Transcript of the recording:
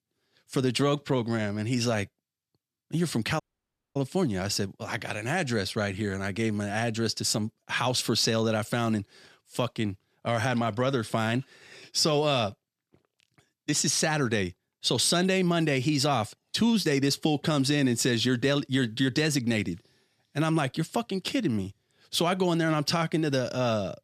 for the drug program and he's like you're from California. I said, Well, I got an address right here. And I gave him an address to some house for sale that I found and fucking, or had my brother find. So uh, this is Saturday. So Sunday, Monday, he's off. Tuesday, this fool comes in and says, you're, del- you're, you're designated. And I'm like, You're fucking kidding me. So I go in there and I'm talking to the uh,